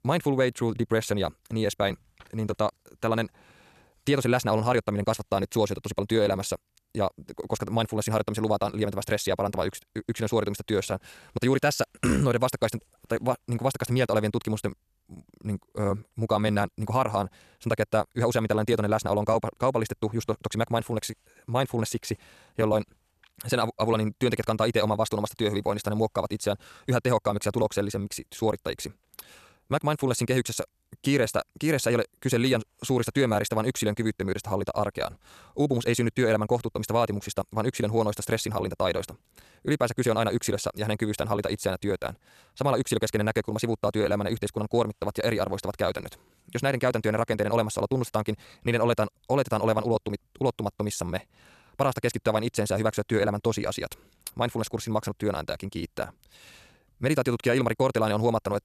mindful way through depression ja niin edespäin. Niin tota, tällainen tietoisen läsnäolon harjoittaminen kasvattaa nyt suosiota tosi paljon työelämässä. Ja koska mindfulnessin harjoittamisen luvataan lieventävä stressiä ja parantavaa yks, yksilön suoritumista työssään. Mutta juuri tässä noiden vastakkaisten, tai va, niin kuin vastakkaisten mieltä olevien tutkimusten niin, ö, mukaan mennään niin kuin harhaan sen takia, että yhä useammin tällainen tietoinen läsnäolo on kaupallistettu just toksi Mac-mindfulnessiksi, jolloin sen avulla niin työntekijät kantaa itse oman vastuun omasta työhyvinvoinnistaan ja muokkaavat itseään yhä tehokkaammiksi ja tuloksellisemmiksi suorittajiksi. Mac-mindfulnessin kehyksessä kiireessä ei ole kyse liian suurista työmääristä, vaan yksilön kyvyttömyydestä hallita arkeaan. Uupumus ei synny työelämän kohtuuttomista vaatimuksista, vaan yksilön huonoista stressinhallintataidoista. Ylipäänsä kyse on aina yksilössä ja hänen kyvystään hallita itseään ja työtään. Samalla yksilökeskeinen näkökulma sivuuttaa työelämän ja yhteiskunnan kuormittavat ja eriarvoistavat käytännöt. Jos näiden käytäntöjen ja rakenteiden olemassaolo tunnustetaankin, niiden oletetaan olevan ulottumattomissamme. Parasta keskittyä vain itsensä ja hyväksyä työelämän tosiasiat mindfulness-kurssin maksanut työnantajakin kiittää. Meditaatiotutkija Ilmari Kortelainen on huomattanut,